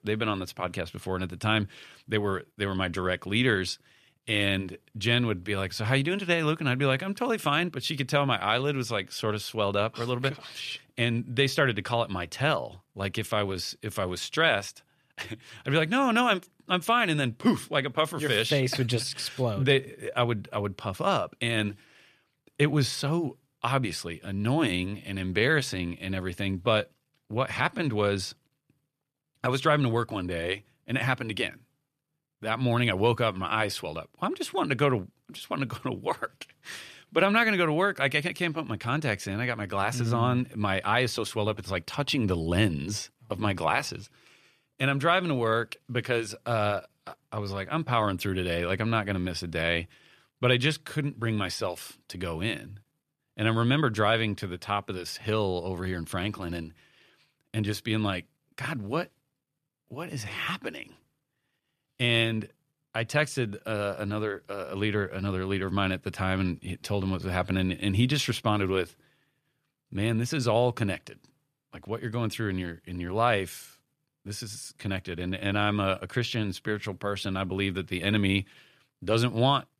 they've been on this podcast before. And at the time, they were they were my direct leaders. And Jen would be like, "So how you doing today, Luke?" And I'd be like, "I'm totally fine," but she could tell my eyelid was like sort of swelled up for a little bit. And they started to call it my tell, like if I was if I was stressed, I'd be like, "No, no, I'm I'm fine." And then poof, like a puffer Your fish, face would just explode. They, I would I would puff up and. It was so obviously annoying and embarrassing and everything, but what happened was, I was driving to work one day and it happened again. That morning, I woke up and my eyes swelled up. Well, I'm just wanting to go to, I'm just wanting to go to work, but I'm not going to go to work. Like, I can't put my contacts in. I got my glasses mm-hmm. on. My eye is so swelled up, it's like touching the lens of my glasses. And I'm driving to work because uh, I was like, I'm powering through today. Like I'm not going to miss a day but i just couldn't bring myself to go in and i remember driving to the top of this hill over here in franklin and, and just being like god what what is happening and i texted uh, another uh, a leader another leader of mine at the time and he told him what was happening and he just responded with man this is all connected like what you're going through in your in your life this is connected and and i'm a, a christian spiritual person i believe that the enemy doesn't want